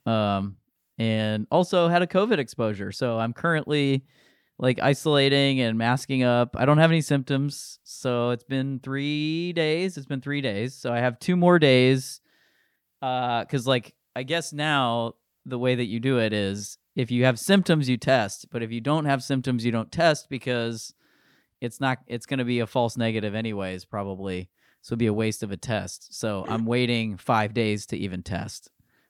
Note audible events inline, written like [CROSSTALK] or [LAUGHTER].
Um, and also had a COVID exposure. So I'm currently like isolating and masking up. I don't have any symptoms. So it's been three days. It's been three days. So I have two more days. Uh, Cause like, I guess now the way that you do it is if you have symptoms, you test. But if you don't have symptoms, you don't test because it's not, it's going to be a false negative, anyways, probably. So, it'd be a waste of a test. So, I'm [LAUGHS] waiting five days to even test.